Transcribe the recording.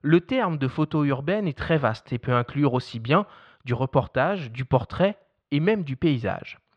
le terme de photo urbaine est très vaste et peut inclure aussi bien du reportage, du portrait et même du paysage.